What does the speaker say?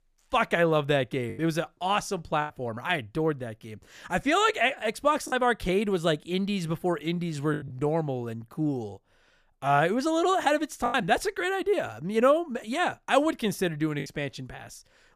Fuck, I love that game. It was an awesome platformer. I adored that game. I feel like a- Xbox Live Arcade was like indies before indies were normal and cool. Uh, it was a little ahead of its time. That's a great idea. You know, yeah, I would consider doing expansion pass